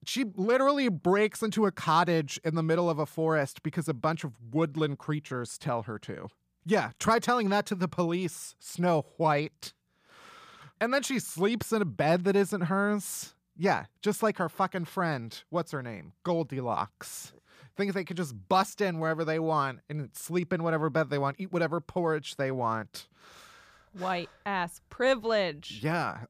She literally breaks into a cottage in the middle of a forest because a bunch of woodland creatures tell her to. Yeah, try telling that to the police, Snow White. And then she sleeps in a bed that isn't hers. Yeah, just like her fucking friend, what's her name? Goldilocks. Things they could just bust in wherever they want and sleep in whatever bed they want, eat whatever porridge they want. White ass privilege. Yeah.